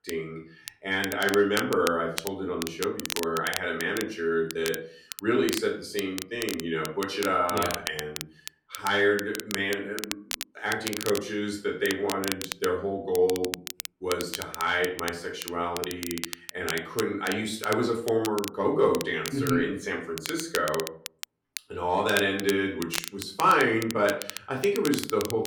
And I remember I've told it on the show before, I had a manager that really said the same thing, you know, butch it up yeah. and hired man acting coaches that they wanted their whole goal was to hide my sexuality and i couldn't i used i was a former go-go dancer mm-hmm. in San Francisco, and all that ended, which was fine but I think it was the whole